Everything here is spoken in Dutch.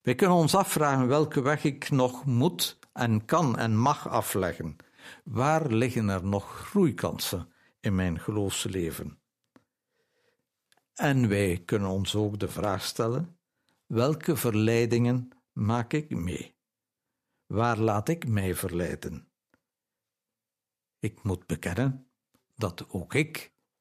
Wij kunnen ons afvragen welke weg ik nog moet en kan en mag afleggen. Waar liggen er nog groeikansen in mijn geloofsleven? En wij kunnen ons ook de vraag stellen: welke verleidingen maak ik mee? Waar laat ik mij verleiden? Ik moet bekennen dat ook ik.